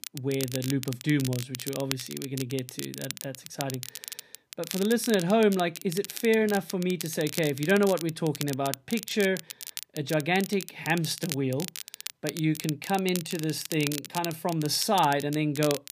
where the loop of doom was which obviously we're going to get to that that's exciting but for the listener at home like is it fair enough for me to say okay if you don't know what we're talking about picture a gigantic hamster wheel but you can come into this thing kind of from the side and then go